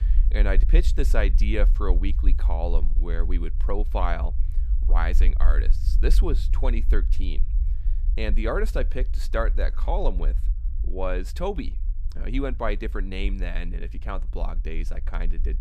and I'd pitched this idea for a weekly column where we would profile rising artists. This was 2013. And the artist I picked to start that column with. Was Toby. Uh, he went by a different name then, and if you count the blog days, I kind of did